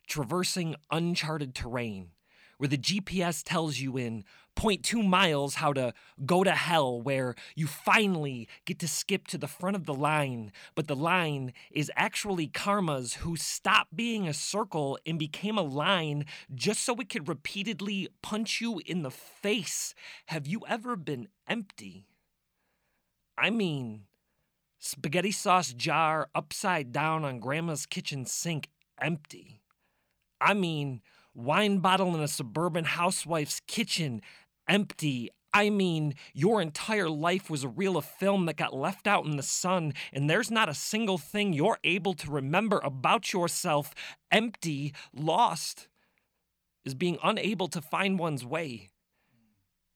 traversing uncharted terrain? where the GPS tells you in 0.2 miles how to go to hell where you finally get to skip to the front of the line but the line is actually karmas who stopped being a circle and became a line just so it could repeatedly punch you in the face have you ever been empty i mean spaghetti sauce jar upside down on grandma's kitchen sink empty i mean Wine bottle in a suburban housewife's kitchen, empty. I mean, your entire life was a reel of film that got left out in the sun, and there's not a single thing you're able to remember about yourself, empty, lost, is being unable to find one's way.